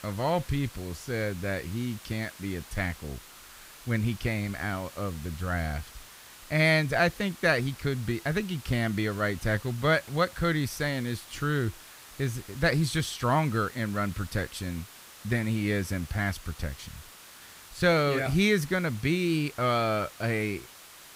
of all people said that he can't be a tackle when he came out of the draft. And I think that he could be I think he can be a right tackle, but what Cody's saying is true is that he's just stronger in run protection than he is in pass protection. So yeah. he is gonna be uh a